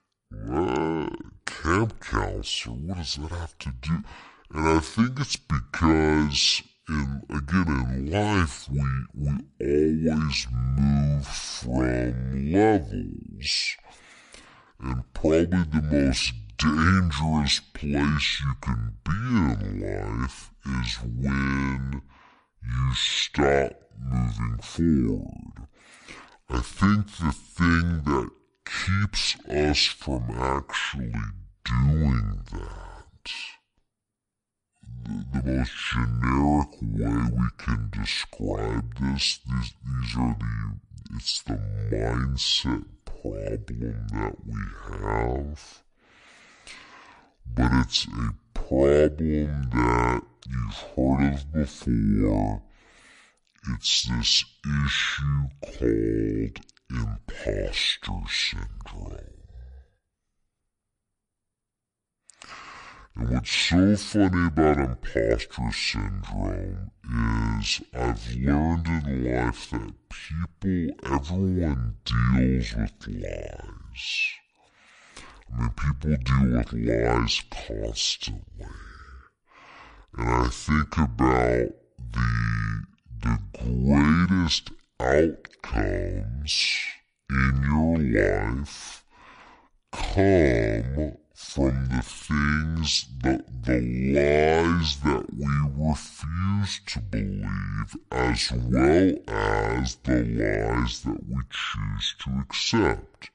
What camp counselor? What does that have to do? And I think it's because in again in life, we we always move from levels and probably the most dangerous place you can be in life is when you stop moving forward. I think the thing that keeps us from actually doing that the most generic way we can describe this these are the it's the mindset problem that we have. But it's a problem that you've heard of before. It's this issue called imposter syndrome. And what's so funny about imposter syndrome is I've learned in life that people, everyone deals with lies. I mean, people deal with lies constantly. And I think about the, the greatest outcomes in your life come from the things, the, the lies that we refuse to believe, as well as the lies that we choose to accept.